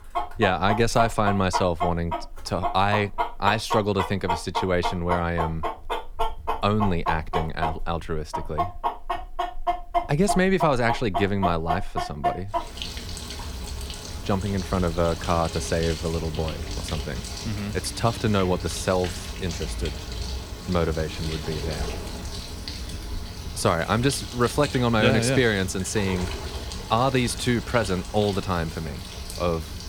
Yeah, I guess I find myself wanting t- to I I struggle to think of a situation where I am only acting al- altruistically. I guess maybe if I was actually giving my life for somebody. Jumping in front of a car to save a little boy or something. Mm-hmm. It's tough to know what the self-interested motivation would be there. Sorry, I'm just reflecting on my yeah, own experience yeah. and seeing are these two present all the time for me of